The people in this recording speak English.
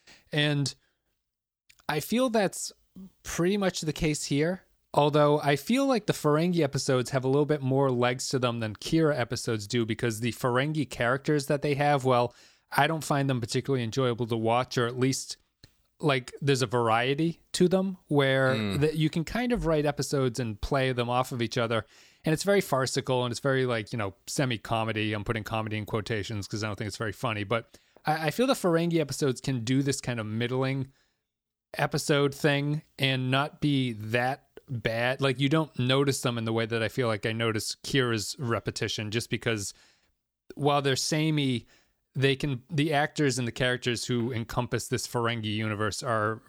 And I feel that's pretty much the case here. Although I feel like the Ferengi episodes have a little bit more legs to them than Kira episodes do because the Ferengi characters that they have, well, I don't find them particularly enjoyable to watch, or at least like there's a variety to them where mm. the, you can kind of write episodes and play them off of each other. And it's very farcical and it's very, like, you know, semi comedy. I'm putting comedy in quotations because I don't think it's very funny. But I-, I feel the Ferengi episodes can do this kind of middling episode thing and not be that bad. Like, you don't notice them in the way that I feel like I notice Kira's repetition, just because while they're samey, they can, the actors and the characters who encompass this Ferengi universe are